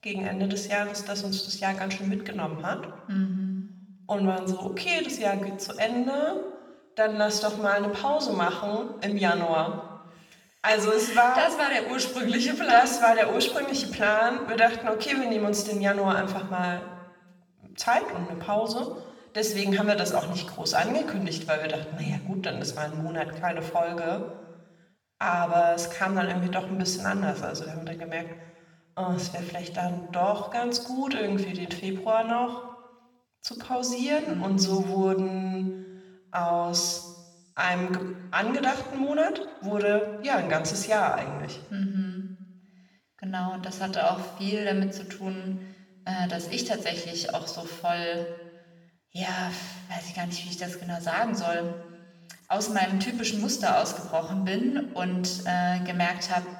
gegen Ende des Jahres, dass uns das Jahr ganz schön mitgenommen hat. Mhm. Und waren so: Okay, das Jahr geht zu Ende. Dann lass doch mal eine Pause machen im Januar. Also, es war. Das war der ursprüngliche Plan. Das war der ursprüngliche Plan. Wir dachten: Okay, wir nehmen uns den Januar einfach mal Zeit und eine Pause. Deswegen haben wir das auch nicht groß angekündigt, weil wir dachten, naja, gut, dann ist mal ein Monat keine Folge. Aber es kam dann irgendwie doch ein bisschen anders. Also, wir haben dann gemerkt, oh, es wäre vielleicht dann doch ganz gut, irgendwie den Februar noch zu pausieren. Mhm. Und so wurden aus einem ge- angedachten Monat, wurde ja ein ganzes Jahr eigentlich. Mhm. Genau. Und das hatte auch viel damit zu tun, dass ich tatsächlich auch so voll. Ja, weiß ich gar nicht, wie ich das genau sagen soll, aus meinem typischen Muster ausgebrochen bin und äh, gemerkt habe,